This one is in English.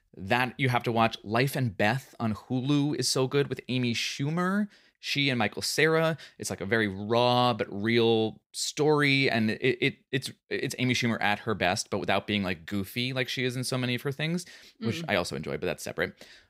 That you have to watch. Life and Beth on Hulu is so good with Amy Schumer. She and Michael Sarah. It's like a very raw but real story, and it, it it's it's Amy Schumer at her best, but without being like goofy like she is in so many of her things, which mm. I also enjoy. But that's separate.